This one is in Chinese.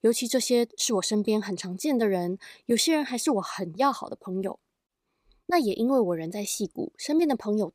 尤其这些是我身边很常见的人，有些人还是我很要好的朋友。那也因为我人在戏谷，身边的朋友